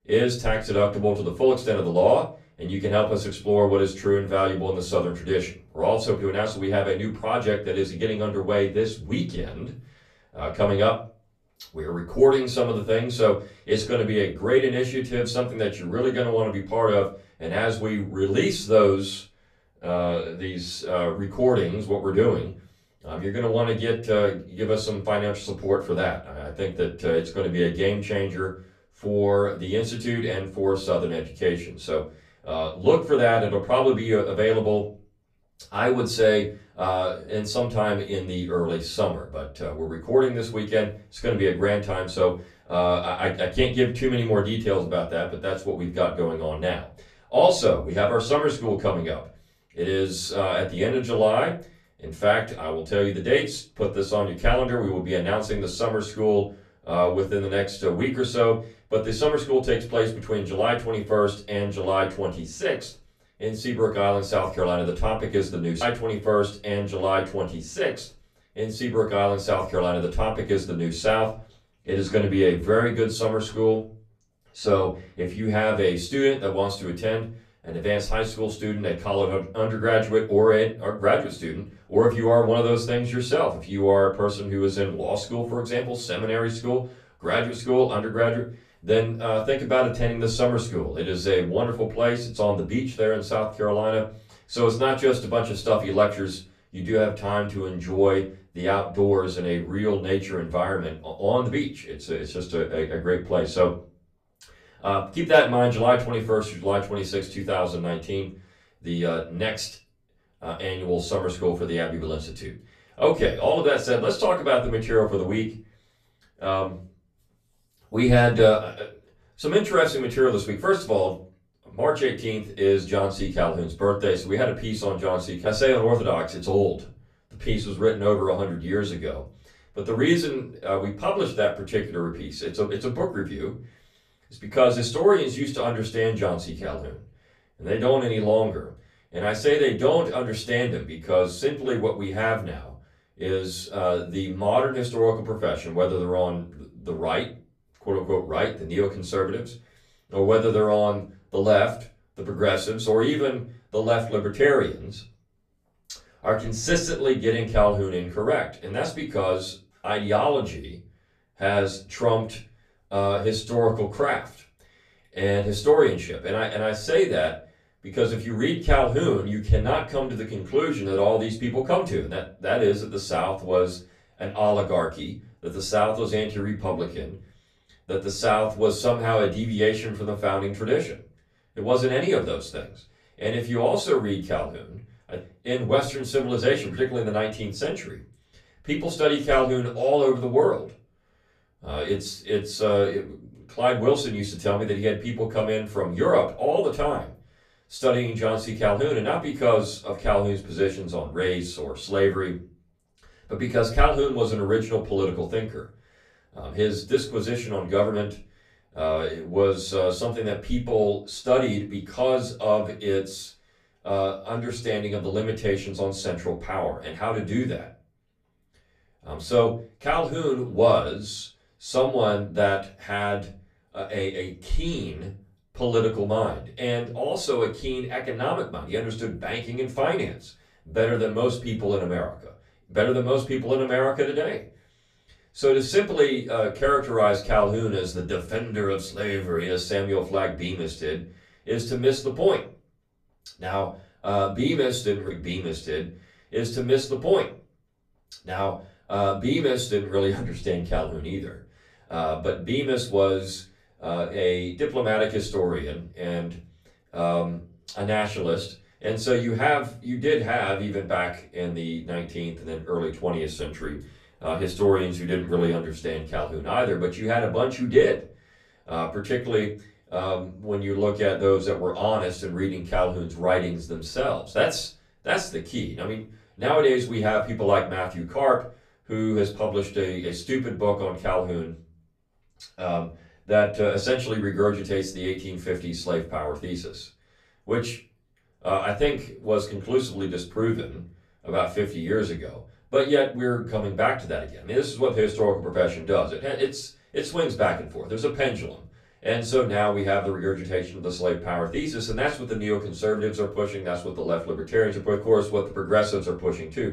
is tax deductible to the full extent of the law. And you can help us explore what is true and valuable in the Southern tradition. We're also about to announce that we have a new project that is getting underway this weekend uh, coming up. We are recording some of the things. So it's going to be a great initiative, something that you're really going to want to be part of. And as we release those, uh, these uh, recordings, what we're doing. Um, you're going to want to get uh, give us some financial support for that. I, I think that uh, it's going to be a game changer for the institute and for Southern education. So uh, look for that. It'll probably be available, I would say, uh, in sometime in the early summer. But uh, we're recording this weekend. It's going to be a grand time, so uh, I, I can't give too many more details about that, but that's what we've got going on now. Also, we have our summer school coming up. It is uh, at the end of July. In fact, I will tell you the dates. Put this on your calendar. We will be announcing the summer school uh, within the next uh, week or so. But the summer school takes place between July 21st and July 26th in Seabrook Island, South Carolina. The topic is the new July 21st and July 26th in Seabrook Island, South Carolina. The topic is the New South. It is going to be a very good summer school. So, if you have a student that wants to attend, an advanced high school student, a college undergraduate, or a or graduate student, or if you are one of those things yourself, if you are a person who is in law school, for example, seminary school, graduate school, undergraduate, then uh, think about attending the summer school. It is a wonderful place. It's on the beach there in South Carolina, so it's not just a bunch of stuffy lectures. You do have time to enjoy the outdoors in a real nature environment on the beach. It's a, it's just a, a, a great place. So. Uh, keep that in mind, July 21st through July 26th, 2019, the uh, next uh, annual summer school for the Abbeville Institute. Okay, all of that said, let's talk about the material for the week. Um, we had uh, some interesting material this week. First of all, March 18th is John C. Calhoun's birthday, so we had a piece on John C. Calhoun. I say on Orthodox, it's old. The piece was written over 100 years ago. But the reason uh, we published that particular piece, it's a it's a book review. It's because historians used to understand John C. Calhoun, and they don't any longer. And I say they don't understand him because simply what we have now is uh, the modern historical profession, whether they're on the right, quote unquote right, the neoconservatives, or whether they're on the left, the progressives, or even the left libertarians, are consistently getting Calhoun incorrect. And that's because ideology has trumped. Uh, historical craft and historianship. And I, and I say that because if you read Calhoun, you cannot come to the conclusion that all these people come to, and that, that is that the South was an oligarchy, that the South was anti-Republican, that the South was somehow a deviation from the founding tradition. It wasn't any of those things. And if you also read Calhoun, in Western civilization, particularly in the 19th century, people study Calhoun all over the world. Uh, it's it's uh, it, Clyde Wilson used to tell me that he had people come in from Europe all the time studying John C. Calhoun and not because of Calhoun's positions on race or slavery, but because Calhoun was an original political thinker. Um, his disquisition on government uh, it was uh, something that people studied because of its uh, understanding of the limitations on central power and how to do that. Um, so Calhoun was, Someone that had a, a keen political mind and also a keen economic mind. He understood banking and finance better than most people in America, better than most people in America today. So to simply uh, characterize Calhoun as the defender of slavery, as Samuel Flagg Bemis did, is to miss the point. Now, uh, Bemis didn't really, Bemis did is to miss the point. Now, uh, Bemis didn't really understand Calhoun either. Uh, but Bemis was uh, a diplomatic historian and um, a nationalist, and so you have you did have even back in the 19th and then early 20th century uh, historians who didn't really understand Calhoun either. But you had a bunch who did, uh, particularly um, when you look at those that were honest and reading Calhoun's writings themselves. That's that's the key. I mean, nowadays we have people like Matthew Carp who has published a, a stupid book on Calhoun. Um, that uh, essentially regurgitates the 1850 slave power thesis, which uh, I think was conclusively disproven about 50 years ago. But yet we're coming back to that again. I mean, this is what the historical profession does. It it's, it swings back and forth. There's a pendulum, and so now we have the regurgitation of the slave power thesis, and that's what the neoconservatives are pushing. That's what the left libertarians are pushing. Of course, what the progressives are pushing too.